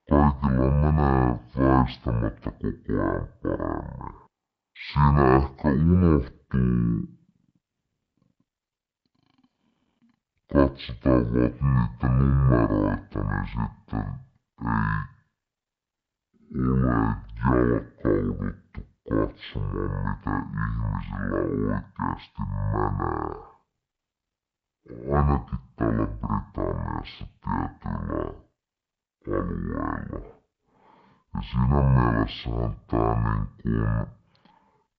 kaikilla menee väistämättä koko ajan paremmin. Siinä ehkä unohtuu, katsotaan vain niitä numeroita, niin sitten ei. Olet jalkauduttu katsomaan, miten ihmisillä oikeasti menee. Ainakin täällä Britanniassa tietyillä alueilla. Ja siinä mielessähän tämä niin kuin